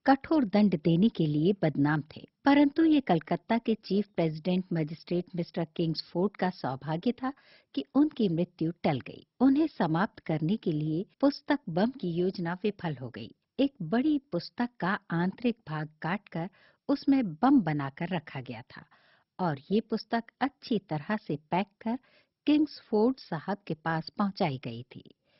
कठोर दंड देने के लिए बदनाम थे परंतु ये कलकत्ता के chief president magistrate mister Kings का सौभाग्य था कि उनकी मृत्यु टल गई। उन्हें समाप्त करने के लिए पुस्तक बम की योजना विफल हो गई। एक बड़ी पुस्तक का आंतरिक भाग काट कर उसमें बम बनाकर रखा गया था और ये पुस्तक अच्छी तरह से पैक कर किंग्स साहब के पास पहुँचाई गयी थी